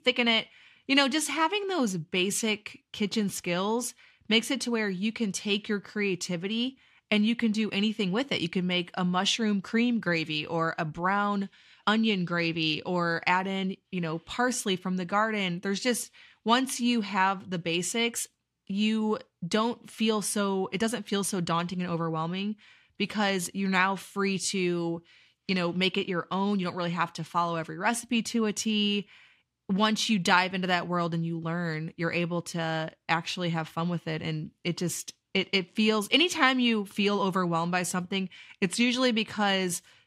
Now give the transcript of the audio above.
thicken it. You know, just having those basic kitchen skills makes it to where you can take your creativity and you can do anything with it. You can make a mushroom cream gravy or a brown onion gravy or add in, you know, parsley from the garden. There's just once you have the basics, you don't feel so it doesn't feel so daunting and overwhelming because you're now free to you know, make it your own. You don't really have to follow every recipe to a tea. Once you dive into that world and you learn, you're able to actually have fun with it. And it just it it feels anytime you feel overwhelmed by something, it's usually because